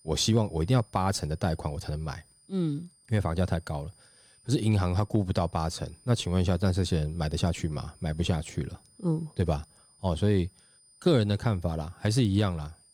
我希望我一定要八成的贷款我才能买，嗯，因为房价太高了。可是银行它估不到八成，那请问一下，但时先买得下去吗？买不下去了，嗯，对吧？哦，所以个人的看法啦，还是一样啦